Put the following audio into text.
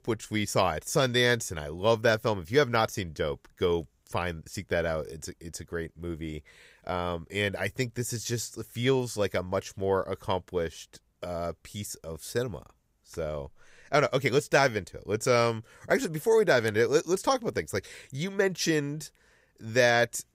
which we saw at Sundance and I love that film. If you have not seen Dope, go find seek that out. It's a, it's a great movie. Um, and I think this is just feels like a much more accomplished uh, piece of cinema. So, I don't know. Okay, let's dive into it. Let's um actually before we dive into it, let, let's talk about things like you mentioned that